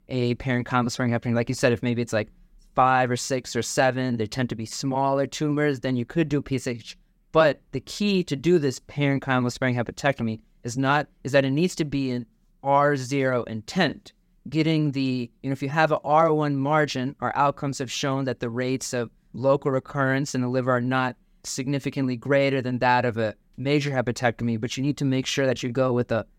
a parent calm, sparing hepatectomy. Like you said, if maybe it's like 5 or 6 or 7 they tend to be smaller tumors then you could do PSH. but the key to do this parenchymal sparing hepatectomy is not is that it needs to be an r0 intent getting the you know if you have a r1 margin our outcomes have shown that the rates of local recurrence in the liver are not significantly greater than that of a major hepatectomy but you need to make sure that you go with a